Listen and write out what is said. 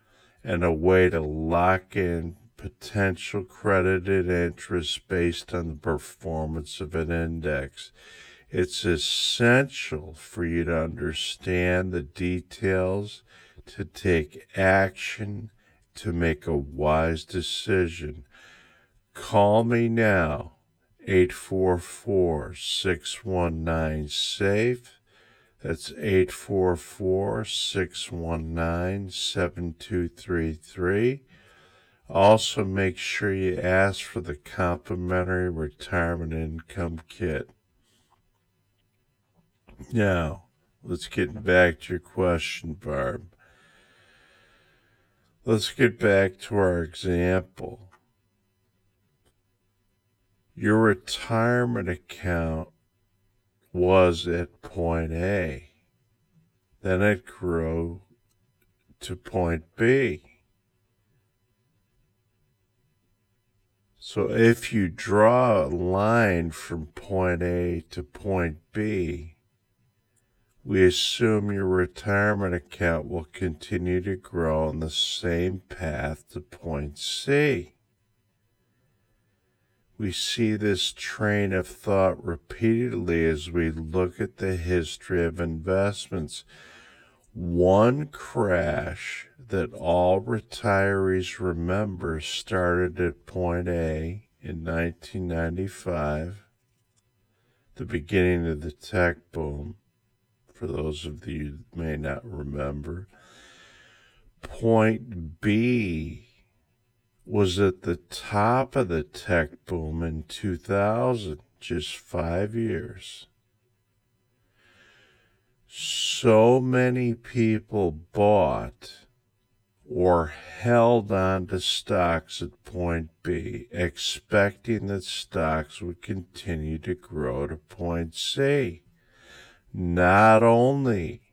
and a way to lock in potential credited interest based on the performance of an index. It's essential for you to understand the details to take action to make a wise decision. Call me now 844-619-SAFE. That's 844-619-7233. Also, make sure you ask for the complimentary retirement income kit. Now, let's get back to your question, Barb. Let's get back to our example. Your retirement account was at point A, then it grew to point B. So, if you draw a line from point A to point B, we assume your retirement account will continue to grow on the same path to point C. We see this train of thought repeatedly as we look at the history of investments. One crash that all retirees remember started at point A in 1995, the beginning of the tech boom, for those of you that may not remember. Point B was at the top of the tech boom in 2000, just 5 years. So many people bought or held on to stocks at point B, expecting that stocks would continue to grow to point C, not only